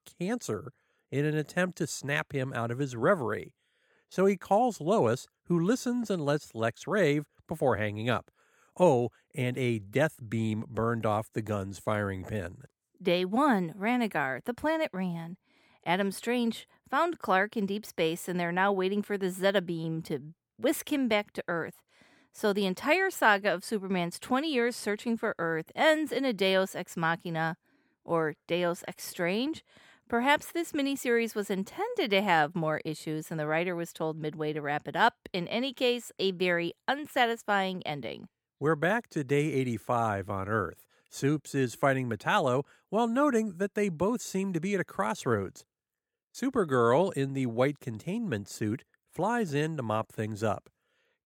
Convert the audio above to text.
cancer in an attempt to snap him out of his reverie. So he calls Lois, who listens and lets Lex rave. Before hanging up. Oh, and a death beam burned off the gun's firing pin. Day one, Ranagar, the planet ran. Adam Strange found Clark in deep space, and they're now waiting for the Zeta beam to whisk him back to Earth. So the entire saga of Superman's 20 years searching for Earth ends in a Deus Ex Machina, or Deus Ex Strange. Perhaps this miniseries was intended to have more issues, and the writer was told midway to wrap it up. In any case, a very unsatisfying ending. We're back to day 85 on Earth. Soups is fighting Metallo while noting that they both seem to be at a crossroads. Supergirl, in the white containment suit, flies in to mop things up.